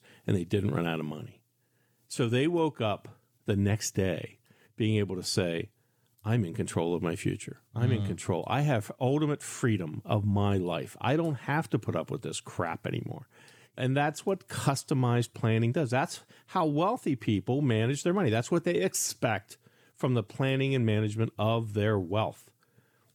and they didn't run out of money. So they woke up the next day being able to say, I'm in control of my future. I'm mm-hmm. in control. I have ultimate freedom of my life. I don't have to put up with this crap anymore. And that's what customized planning does. That's how wealthy people manage their money. That's what they expect from the planning and management of their wealth.